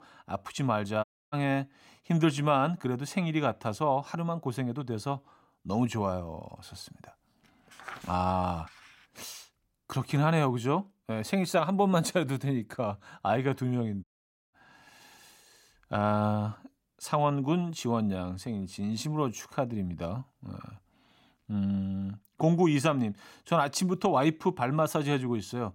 아프지 말자 사랑해. 힘들지만 그래도 생일이 같아서 하루만 고생해도 돼서 너무 좋아요. 좋습니다. 아... 그렇긴 하네요, 그렇죠? 네, 생일상 한 번만 차도 되니까 아이가 두 명인데. 상원군 지원양 생일 진심으로 축하드립니다. 네. 음 공구이삼님, 전 아침부터 와이프 발 마사지 해주고 있어요.